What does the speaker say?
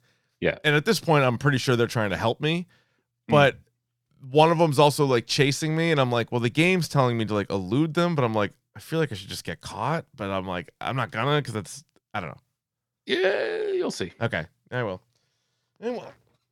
yeah and at this point i'm pretty sure they're trying to help me but mm. one of them's also like chasing me and i'm like well the game's telling me to like elude them but i'm like i feel like i should just get caught but i'm like i'm not gonna because that's I don't know. Yeah, you'll see. Okay. I will.